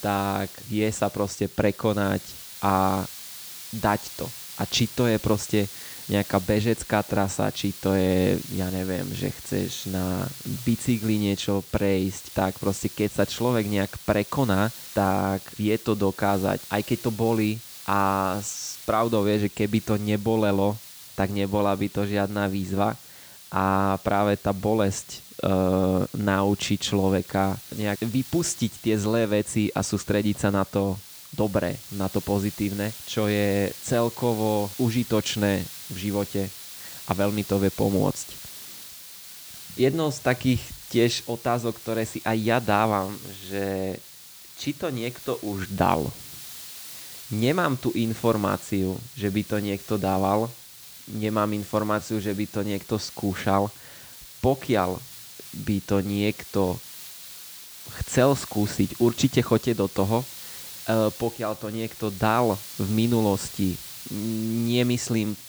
tak vie sa proste prekonať a dať to. A či to je proste nejaká bežecká trasa, či to je, ja neviem, že chceš na bicykli niečo prejsť, tak proste keď sa človek nejak prekoná, tak vie to dokázať, aj keď to boli a spravdou vie, že keby to nebolelo, tak nebola by to žiadna výzva. A práve tá bolesť euh, naučí človeka nejak vypustiť tie zlé veci a sústrediť sa na to dobré, na to pozitívne, čo je celkovo užitočné v živote a veľmi to vie pomôcť. Jedno z takých tiež otázok, ktoré si aj ja dávam, že či to niekto už dal. Nemám tu informáciu, že by to niekto dával. Nemám informáciu, že by to niekto skúšal. Pokiaľ by to niekto chcel skúsiť určite chote do toho. Pokiaľ to niekto dal v minulosti, nemyslím